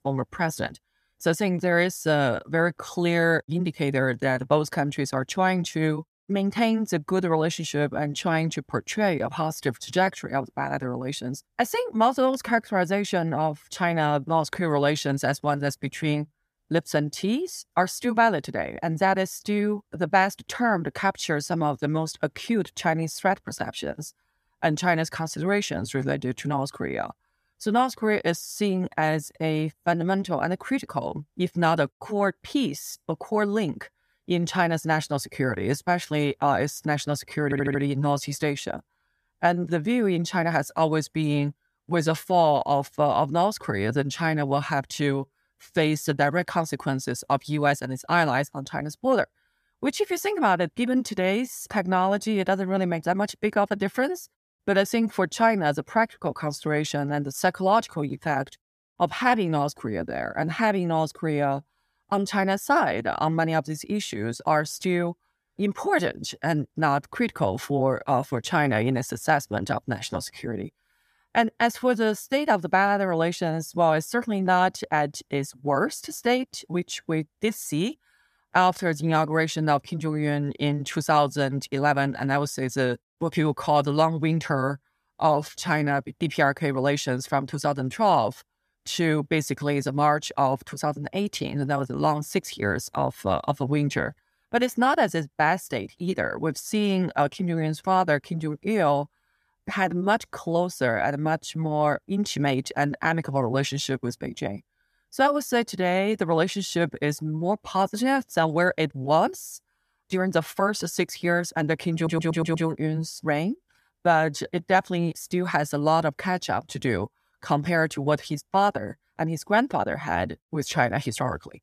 president. So I think there is a very clear indicator that both countries are trying to maintain the good relationship and trying to portray a positive trajectory of bilateral relations. I think of Zedong's characterization of China Mao's relations as one that's between lips and teeth, are still valid today. And that is still the best term to capture some of the most acute Chinese threat perceptions and China's considerations related to North Korea. So North Korea is seen as a fundamental and a critical, if not a core piece, a core link in China's national security, especially uh, its national security in Northeast Asia. And the view in China has always been with a fall of, uh, of North Korea, then China will have to Face the direct consequences of U.S. and its allies on China's border, which, if you think about it, given today's technology, it doesn't really make that much big of a difference. But I think for China, the practical consideration and the psychological effect of having North Korea there and having North Korea on China's side on many of these issues are still important and not critical for uh, for China in its assessment of national security. And as for the state of the bad relations, well, it's certainly not at its worst state, which we did see after the inauguration of Kim Jong Un in 2011, and I would say it's a, what people call the long winter of China DPRK relations from 2012 to basically the March of 2018. And that was a long six years of uh, of a winter, but it's not as its bad state either. We've seen uh, Kim Jong Un's father, Kim Jong Il. Had much closer and a much more intimate and amicable relationship with Beijing, so I would say today the relationship is more positive than where it was during the first six years under Kim Jong Un's reign, but it definitely still has a lot of catch up to do compared to what his father and his grandfather had with China historically.